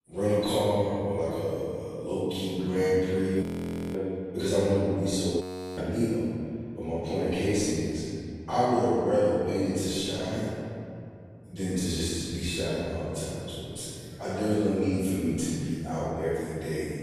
rental car or like a, a low key Grand Prix or because I wanted to be so incognito. But my point of case is, I would have rather waited to shine, than to just to be shining all the time. Is what I'm saying. I, there was no need for me to be out every day.